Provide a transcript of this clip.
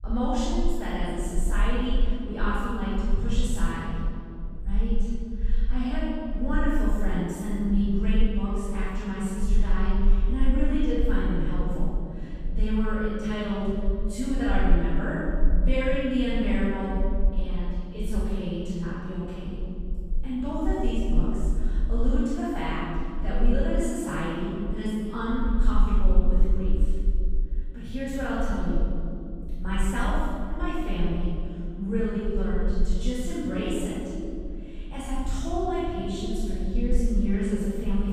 emotions that as a society we often like to push aside right i had wonderful friend sent me great books after my sister died and i really did find them helpful they were entitled two that i remember bearing the unbearable and it's okay to not be okay and both of these books allude to the fact that we live in a society that is uncomfortable with grief but here's what i'll tell you myself and my family really learned to just embrace it as I've told my patients for years and years as a family